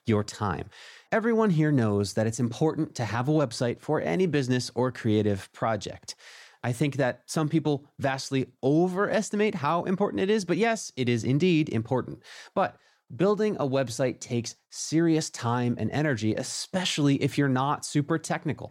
your time. Everyone here knows that it's important to have a website for any business or creative project. I think that some people vastly overestimate how important it is, but yes, it is indeed important. But building a website takes serious time and energy, especially if you're not super technical.